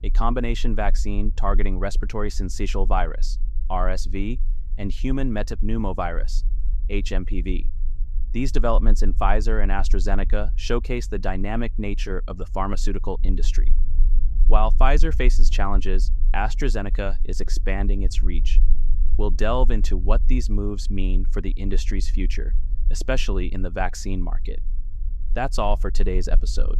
a combination vaccine targeting respiratory syncytial virus (RSV) and human metapneumovirus (HMPV). These developments in Pfizer and AstraZeneca showcase the dynamic nature of the pharmaceutical industry. While Pfizer faces challenges, AstraZeneca is expanding its reach. We'll delve into what these moves mean for the industry's future, especially in the vaccine market. That's all for today's